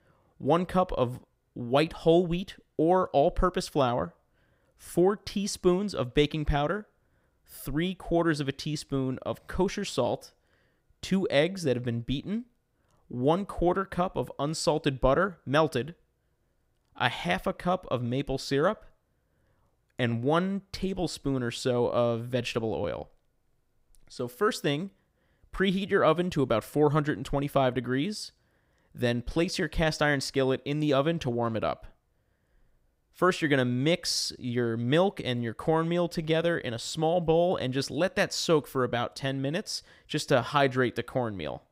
One cup of white whole wheat or all purpose flour, four teaspoons of baking powder, three quarters of a teaspoon of kosher salt, two eggs that have been beaten, one quarter cup of unsalted butter melted, a half a cup of maple syrup, and one tablespoon or so of vegetable oil. So, first thing, preheat your oven to about 425 degrees. Then place your cast iron skillet in the oven to warm it up. First, you're gonna mix your milk and your cornmeal together in a small bowl and just let that soak for about 10 minutes just to hydrate the cornmeal.